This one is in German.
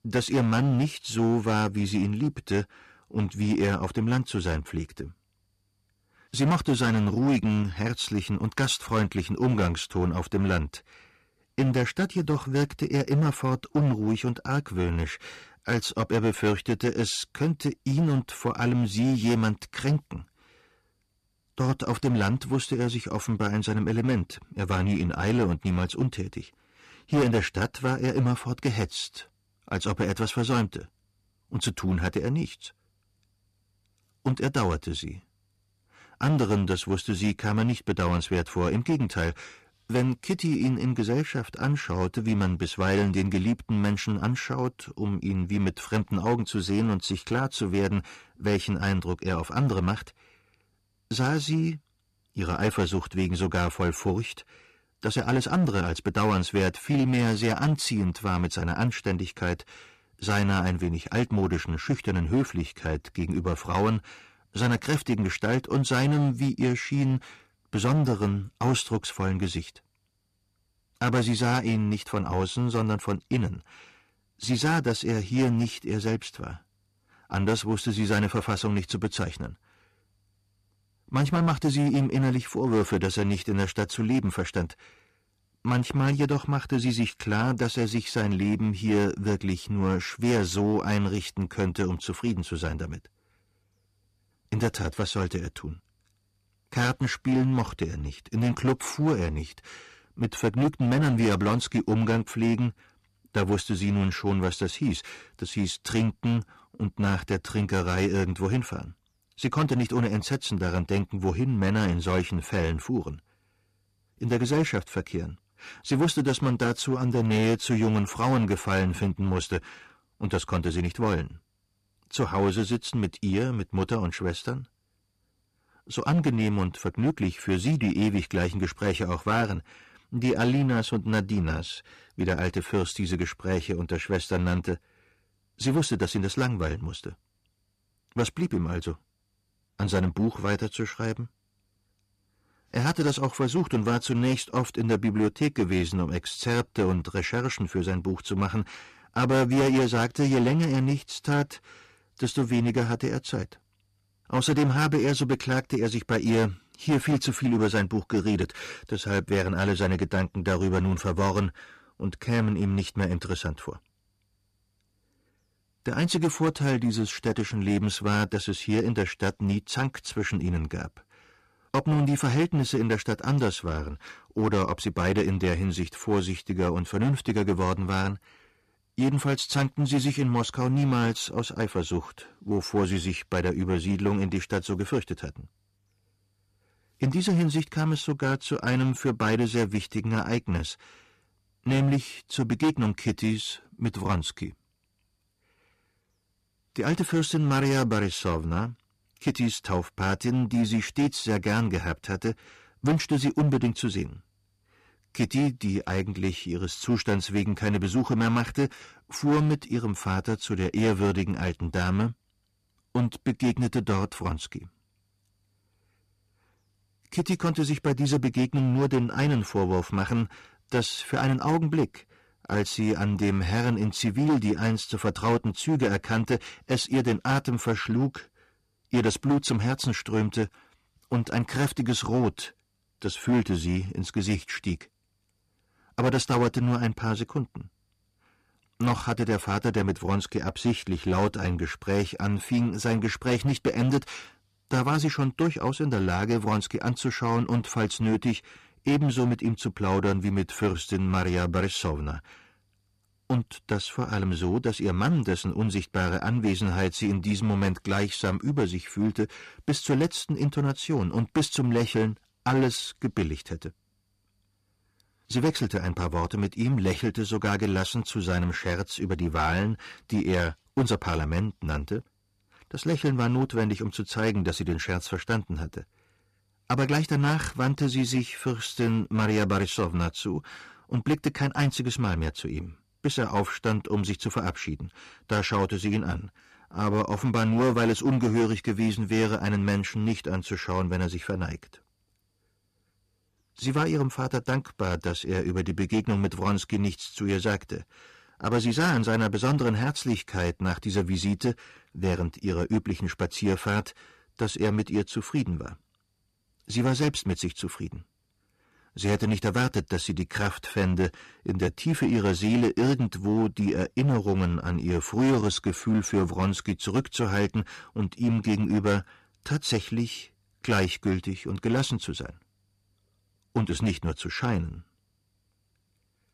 dass ihr Mann nicht so war, wie sie ihn liebte, und wie er auf dem Land zu sein pflegte. Sie mochte seinen ruhigen, herzlichen und gastfreundlichen Umgangston auf dem Land. In der Stadt jedoch wirkte er immerfort unruhig und argwöhnisch, als ob er befürchtete, es könnte ihn und vor allem sie jemand kränken. Dort auf dem Land wusste er sich offenbar in seinem Element, er war nie in Eile und niemals untätig. Hier in der Stadt war er immerfort gehetzt, als ob er etwas versäumte. Und zu tun hatte er nichts. Und er dauerte sie. Anderen, das wusste sie, kam er nicht bedauernswert vor. Im Gegenteil, wenn Kitty ihn in Gesellschaft anschaute, wie man bisweilen den geliebten Menschen anschaut, um ihn wie mit fremden Augen zu sehen und sich klar zu werden, welchen Eindruck er auf andere macht, sah sie, ihrer Eifersucht wegen sogar voll Furcht, dass er alles andere als bedauernswert vielmehr sehr anziehend war mit seiner Anständigkeit, seiner ein wenig altmodischen, schüchternen Höflichkeit gegenüber Frauen, seiner kräftigen Gestalt und seinem, wie ihr schien, besonderen, ausdrucksvollen Gesicht. Aber sie sah ihn nicht von außen, sondern von innen. Sie sah, dass er hier nicht er selbst war. Anders wusste sie seine Verfassung nicht zu bezeichnen. Manchmal machte sie ihm innerlich Vorwürfe, dass er nicht in der Stadt zu leben verstand, manchmal jedoch machte sie sich klar, dass er sich sein Leben hier wirklich nur schwer so einrichten könnte, um zufrieden zu sein damit. In der Tat, was sollte er tun? Kartenspielen mochte er nicht, in den Club fuhr er nicht, mit vergnügten Männern wie Oblonski Umgang pflegen, da wusste sie nun schon, was das hieß, das hieß trinken und nach der Trinkerei irgendwo hinfahren. Sie konnte nicht ohne Entsetzen daran denken, wohin Männer in solchen Fällen fuhren. In der Gesellschaft verkehren. Sie wusste, dass man dazu an der Nähe zu jungen Frauen gefallen finden musste, und das konnte sie nicht wollen. Zu Hause sitzen mit ihr, mit Mutter und Schwestern? So angenehm und vergnüglich für sie die ewig gleichen Gespräche auch waren, die Alinas und Nadinas, wie der alte Fürst diese Gespräche unter Schwestern nannte, sie wusste, dass ihn das langweilen musste. Was blieb ihm also? an seinem Buch weiterzuschreiben? Er hatte das auch versucht und war zunächst oft in der Bibliothek gewesen, um Exzerpte und Recherchen für sein Buch zu machen, aber wie er ihr sagte, je länger er nichts tat, desto weniger hatte er Zeit. Außerdem habe er, so beklagte er sich bei ihr, hier viel zu viel über sein Buch geredet, deshalb wären alle seine Gedanken darüber nun verworren und kämen ihm nicht mehr interessant vor. Der einzige Vorteil dieses städtischen Lebens war, dass es hier in der Stadt nie Zank zwischen ihnen gab. Ob nun die Verhältnisse in der Stadt anders waren, oder ob sie beide in der Hinsicht vorsichtiger und vernünftiger geworden waren, jedenfalls zankten sie sich in Moskau niemals aus Eifersucht, wovor sie sich bei der Übersiedlung in die Stadt so gefürchtet hatten. In dieser Hinsicht kam es sogar zu einem für beide sehr wichtigen Ereignis, nämlich zur Begegnung Kittys mit Wronski. Die alte Fürstin Maria Borisowna, Kittys Taufpatin, die sie stets sehr gern gehabt hatte, wünschte sie unbedingt zu sehen. Kitty, die eigentlich ihres Zustands wegen keine Besuche mehr machte, fuhr mit ihrem Vater zu der ehrwürdigen alten Dame und begegnete dort Wronski. Kitty konnte sich bei dieser Begegnung nur den einen Vorwurf machen, dass für einen Augenblick als sie an dem herrn in zivil die einst zu vertrauten züge erkannte es ihr den atem verschlug ihr das blut zum herzen strömte und ein kräftiges rot das fühlte sie ins gesicht stieg aber das dauerte nur ein paar sekunden noch hatte der vater der mit wronski absichtlich laut ein gespräch anfing sein gespräch nicht beendet da war sie schon durchaus in der lage wronski anzuschauen und falls nötig Ebenso mit ihm zu plaudern wie mit Fürstin Maria Barissowna. Und das vor allem so, dass ihr Mann, dessen unsichtbare Anwesenheit sie in diesem Moment gleichsam über sich fühlte, bis zur letzten Intonation und bis zum Lächeln alles gebilligt hätte. Sie wechselte ein paar Worte mit ihm, lächelte sogar gelassen zu seinem Scherz über die Wahlen, die er unser Parlament nannte. Das Lächeln war notwendig, um zu zeigen, dass sie den Scherz verstanden hatte. Aber gleich danach wandte sie sich Fürstin Maria Borisowna zu und blickte kein einziges Mal mehr zu ihm, bis er aufstand, um sich zu verabschieden. Da schaute sie ihn an, aber offenbar nur, weil es ungehörig gewesen wäre, einen Menschen nicht anzuschauen, wenn er sich verneigt. Sie war ihrem Vater dankbar, dass er über die Begegnung mit Wronski nichts zu ihr sagte, aber sie sah in seiner besonderen Herzlichkeit nach dieser Visite, während ihrer üblichen Spazierfahrt, dass er mit ihr zufrieden war. Sie war selbst mit sich zufrieden. Sie hätte nicht erwartet, dass sie die Kraft fände, in der Tiefe ihrer Seele irgendwo die Erinnerungen an ihr früheres Gefühl für Wronski zurückzuhalten und ihm gegenüber tatsächlich gleichgültig und gelassen zu sein. Und es nicht nur zu scheinen.